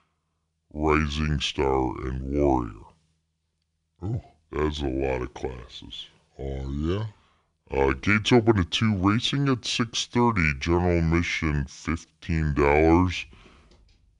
Rising Star, and Warrior. Oh that's a lot of classes. Oh uh, yeah? Uh, gates open at two. Racing at six thirty, general mission fifteen dollars. Oh,